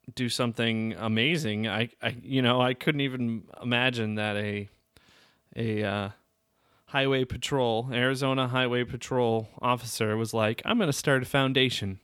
do something amazing i, I you know i couldn't even imagine that a a uh, highway patrol Arizona highway patrol officer was like i'm going to start a foundation